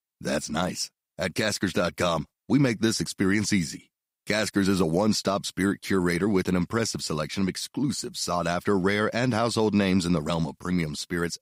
That's nice. At Caskers.com, we make this experience easy. Caskers is a one stop spirit curator with an impressive selection of exclusive, sought after, rare, and household names in the realm of premium spirits